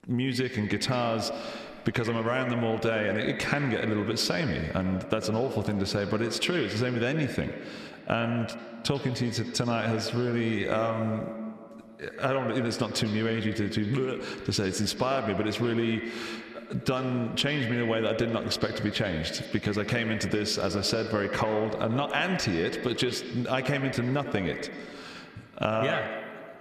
music and guitars because I'm around them all day and it, it can get a little bit samey and that's an awful thing to say, but it's true it's the same with anything and talking to you to, tonight has really um, i don't it's not too new agey to too to say it's inspired me, but it's really done changed me in a way that I did not expect to be changed because I came into this as I said very cold and not anti it but just I came into nothing it uh, yeah